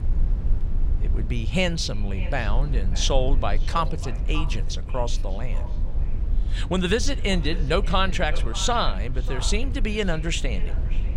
It would be handsomely bound and sold by competent agents across the land. When the visit ended, no contracts were signed, but there seemed to be an understanding.